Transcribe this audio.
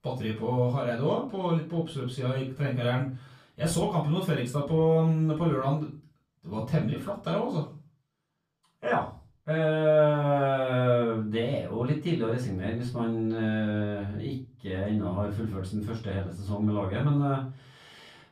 batteri på Hareide òg, litt på oppsluttssida i treningskarrieren. Jeg så kampen mot Fredrikstad på, på lørdag. Det var temmelig flatt der òg, altså. Ja. Uh, det er jo litt tidlig å resignere hvis man uh, ikke ennå har fullført sin første hele sesong med laget. Men,